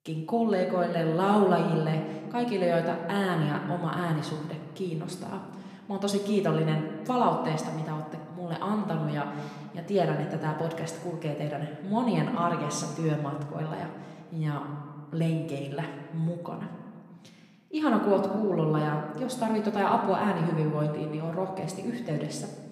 kollegoille, laulajille, kaikille, joita ääni ja oma äänisuhde kiinnostaa. Mä oon tosi kiitollinen palautteesta, mitä olette mulle antanut ja, ja tiedän, että tämä podcast kulkee teidän monien arjessa työmatkoilla ja, ja, lenkeillä mukana. Ihana kun oot kuulolla ja jos tarvitset apua äänihyvinvointiin, niin on rohkeasti yhteydessä.